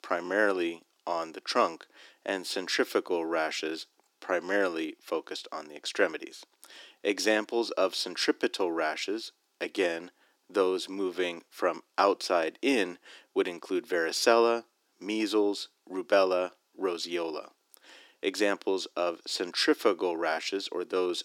primarily on the trunk and centrifugal rashes primarily focused on the extremities. Examples of centripetal rashes, again those moving from outside in, would include varicella, measles, rubella, roseola. Examples of centrifugal rashes, or those